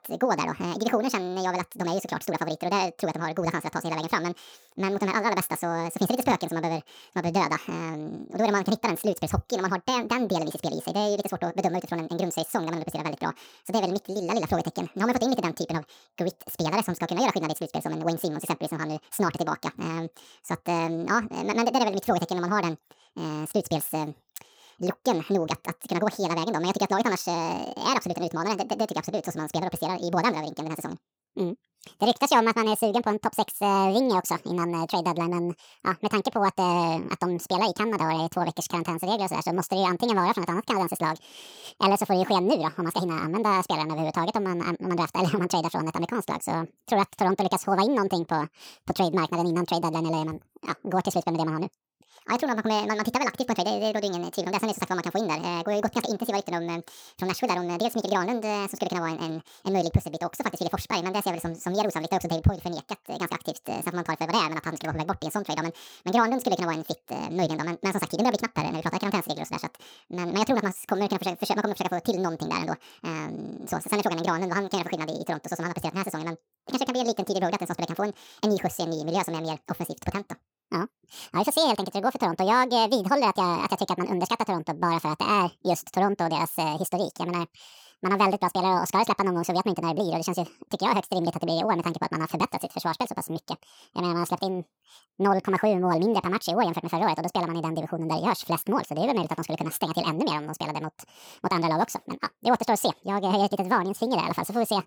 gå där då. I divisionen känner jag väl att de är ju såklart stora favoriter och där tror jag att de har goda chanser att ta sig hela vägen fram. Men, men mot de här allra, allra bästa så, så finns det lite spöken som man behöver, som man behöver döda. Och då är det om man kan hitta den slutspelshockeyn, om man har den, den delen i sitt spel i sig. Det är ju lite svårt att bedöma utifrån en, en grundseriesäsong där man ändå väldigt bra. Så det är väl mitt lilla, lilla frågetecken. Nu har man fått in lite den typen av grit spelare som ska kunna göra skillnad i ett slutspel som en Wayne Simmons exempelvis som han nu snart är tillbaka. Um, så att um, ja, men, men det, det är väl mitt frågetecken om man har den uh, slutspels uh, nog att att kunna gå hela vägen då, men jag tycker att laget annars uh, är absolut en utmanare. Det, det, det tycker jag absolut så som man spelar och presterar i båda andra av rinken den här säsongen. Mm. Det ryktas ju om att man är sugen på en topp 6-vinge eh, också innan eh, trade deadline. Men ja, med tanke på att, eh, att de spelar i Kanada och det är två veckors karantänsregler och sådär så måste det ju antingen vara från ett annat kanadensiskt lag. Eller så får det ju ske nu då om man ska hinna använda spelaren överhuvudtaget om man, om man draftar eller om man tradar från ett amerikanskt lag. Så jag tror att Toronto lyckas hova in någonting på på trade-marknaden innan trade-deadline eller är man, ja, går till slutspel med det man har nu? Ja, jag tror nog att man kommer, man, man tittar väl aktivt på en trade, det, det råder ju ingen tvivel om det, sen är det som sagt vad man kan få in där, det eh, har ju gått ganska intensiva rykten om, eh, från Nashville där om dels Mikael Granlund eh, som skulle kunna vara en, en, en möjlig pusselbit och också faktiskt Filip Forsberg, men det ser jag väl som, som mer osannolikt, det har också David Poil förnekat eh, ganska aktivt, eh, sen får man ta det för vad det är, men att han skulle vara på väg bort i en sån trade då, ja, men men Granlund skulle kunna vara en fitt eh, möjligen då, men men som sagt, tiden börjar bli knappare när vi pratar karantänsregler och sådär. så att. Men, men jag tror nog att man kommer kunna försöka, försöka Man kommer nog försöka få till någonting där ändå. Eh, så, så sen är frågan den Granlund vad han kan göra för skillnad i, i Toronto så som han har presterat den här säsongen. Men det kanske kan bli likt en liten tidig broad att en sån spelare kan få en en ny skjuts i en ny miljö som är mer offensivt potent då. Ja. Ja, vi får se helt enkelt hur det går för Toronto. Jag vidhåller att jag, att jag tycker att man underskattar Toronto bara för att det är just Toronto och deras eh, historik. Jag menar, man har väldigt bra spelare och ska det släppa någon gång så vet man ju inte när det blir. Och det känns ju, tycker jag, högst rimligt att det blir i år med tanke på att man har förbättrat sitt försvarsspel så pass mycket. Jag menar, man har släppt in 0,7 mål mindre per match i år jämfört med förra året och då spelar man i den divisionen där det görs flest mål. Så det är väl möjligt att de skulle kunna stänga till ännu mer om de spelade mot, mot andra lag också. Men ja, det återstår att se. Jag höjer ett litet varningsfinger där i alla fall så får vi se